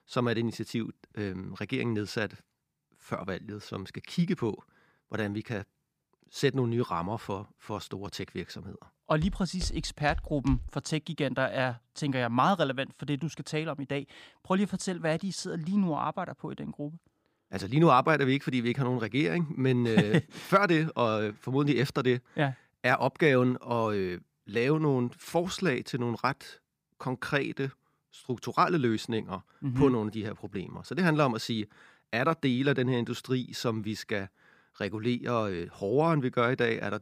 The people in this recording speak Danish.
som er et initiativ, øh, regeringen nedsat før valget, som skal kigge på, hvordan vi kan sætte nogle nye rammer for, for store tech-virksomheder. Og lige præcis ekspertgruppen for tech-giganter er, tænker jeg, meget relevant for det, du skal tale om i dag. Prøv lige at fortælle, hvad er det, I sidder lige nu og arbejder på i den gruppe? Altså lige nu arbejder vi ikke, fordi vi ikke har nogen regering, men øh, før det, og øh, formodentlig efter det, ja. er opgaven at øh, lave nogle forslag til nogle ret konkrete, strukturelle løsninger mm-hmm. på nogle af de her problemer. Så det handler om at sige, er der dele af den her industri, som vi skal regulere hårdere, end vi gør i dag? Er der